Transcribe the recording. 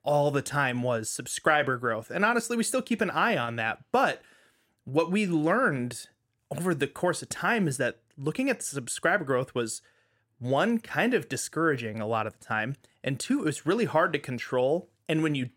all the time was subscriber growth. And honestly, we still keep an eye on that. But what we learned over the course of time is that looking at subscriber growth was one, kind of discouraging a lot of the time. And two, it was really hard to control. And when you